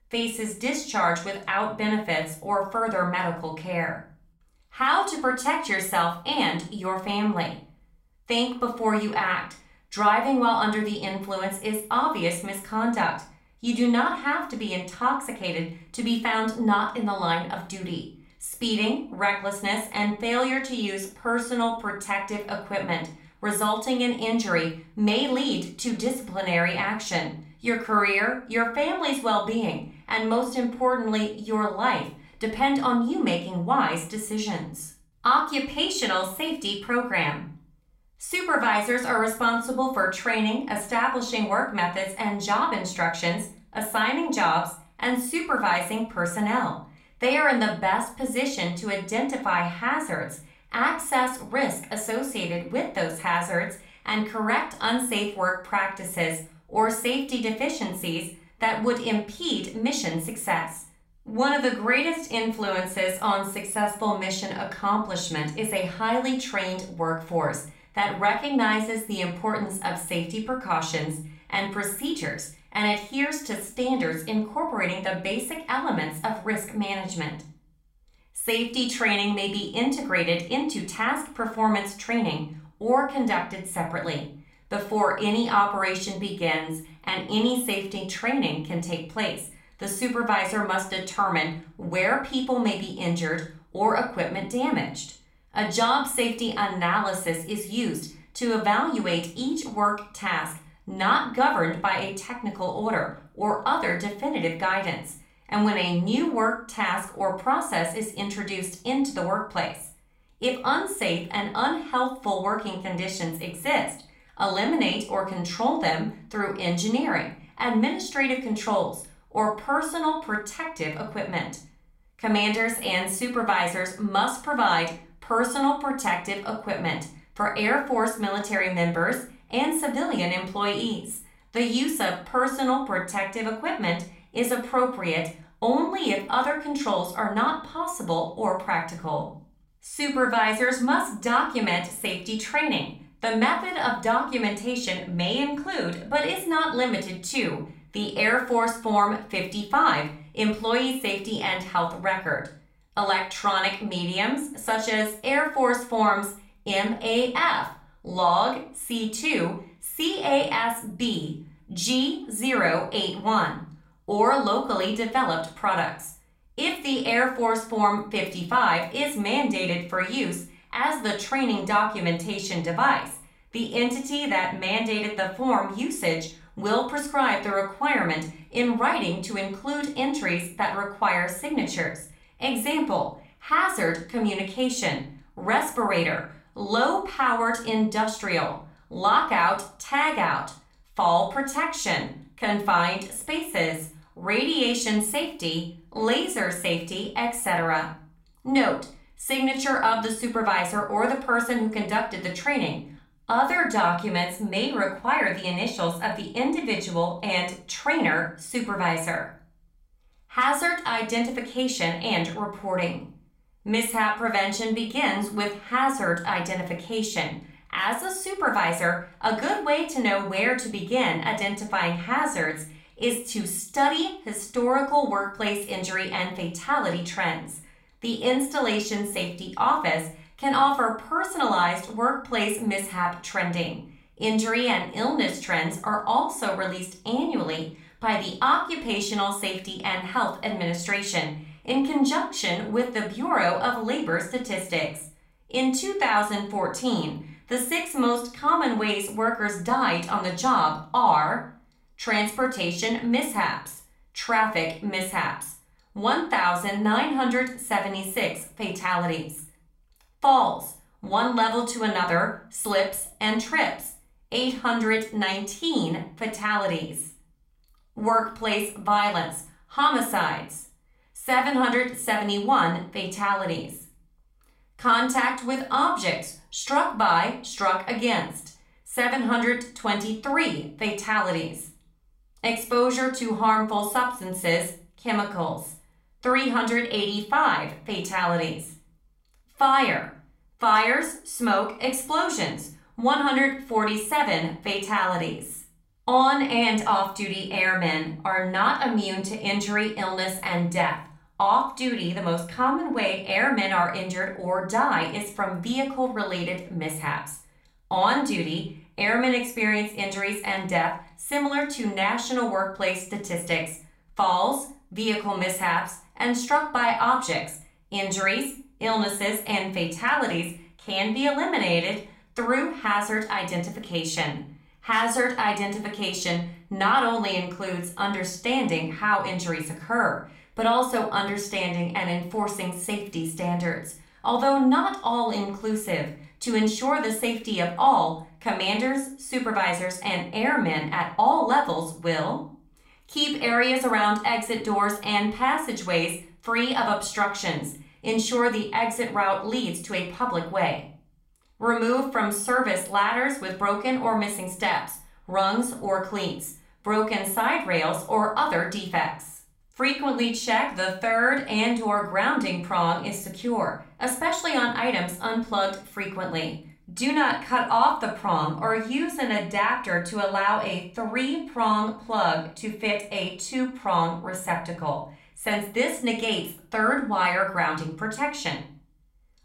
faces discharge without benefits or further medical care. How to protect yourself and your family? Think before you act. Driving while under the influence is obvious misconduct. You do not have to be intoxicated to be found not in the line of duty. Speeding, recklessness, and failure to use personal protective equipment resulting in injury may lead to disciplinary action. Your career, your family's well being, and most importantly, your life depend on you making wise decisions. Occupational Safety Program. Supervisors are responsible for training, establishing work methods and job instructions, assigning jobs, and supervising personnel. They are in the best position to identify hazards, access risk associated with those hazards, and correct unsafe work practices or safety deficiencies that would impede mission success. One of the greatest influences on successful mission accomplishment is a highly trained workforce that recognizes the importance of safety precautions and procedures and adheres to standards incorporating the basic elements of risk management. Safety training may be integrated into task performance training or conducted separately. Before any operation begins and any safety training can take place, the supervisor must determine where people may be injured or equipment damaged. A job safety analysis is used to evaluate each work task not governed by a technical order or other definitive guidance, and when a new work task or process is introduced into the workplace. If unsafe and unhealthful working conditions exist, eliminate or control them through engineering, administrative controls, or personal protective equipment. Commanders and supervisors must provide personal protective equipment for Air Force military members and civilian employees. The use of personal protective equipment is appropriate only if other controls are not possible or practical. Supervisors must document safety training. The method of documentation may include, but is not limited to, the Air Force Form 55, Employee Safety and Health Record, electronic mediums such as Air Force Forms MAF, Log, C2, CASB, G081, or locally developed products. If the Air Force Form 55 is mandated for use as the training documentation device, the entity that mandated the form usage will prescribe the requirement in writing to include entries that require signatures. Example hazard communication, respirator, low powered industrial, lockout tagout, fall protection, confined spaces, radiation safety laser safety etc note signature of the supervisor or the person who conducted the training other documents may require the initials of the individual and trainer supervisor hazard identification and reporting Mishap prevention begins with hazard identification. As a supervisor, a good way to know where to begin identifying hazards is to study historical workplace injury and fatality trends. The Installation Safety Office can offer personalized workplace mishap trending. Injury and illness trends are also released annually by the Occupational Safety and Health Administration in conjunction with the Bureau of Labor Statistics. In 2014, the six most common ways workers died on the job are transportation mishaps, traffic mishaps, 1,976 fatalities, falls, one level to another, slips and trips. 819 fatalities. Workplace violence, homicides, 771 fatalities. Contact with objects struck by, struck against, 723 fatalities. Exposure to harmful substances, chemicals, 385 fatalities. Fire, fires, smoke, explosions, 147 fatalities. On and off duty airmen are not immune to injury, illness, and death. Off duty, the most common way airmen are injured or die is from vehicle related mishaps. On duty, airmen experience injuries and death similar to national workplace statistics, falls, vehicle mishaps, and struck by objects. Injuries, illnesses, and fatalities can be eliminated. Through hazard identification. Hazard identification not only includes understanding how injuries occur, but also understanding and enforcing safety standards. Although not all inclusive, to ensure the safety of all, commanders, supervisors, and airmen at all levels will keep areas around exit doors and passageways free of obstructions. Ensure the exit route leads to a public way. Remove from service ladders with broken or missing steps, rungs, or cleats, broken side rails or other defects. Frequently check the third and or grounding prong is secure, especially on items unplugged frequently. Do not cut off the prong or use an adapter to allow a 3-prong plug to fit a 2-prong receptacle, since this negates third wire grounding protection.